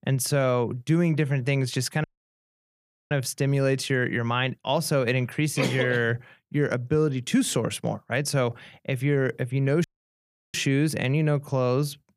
And so, doing different things just kind of stimulates your your mind. Also, it increases your your ability to source more, right? So if you're if you know shoes and you know clothes,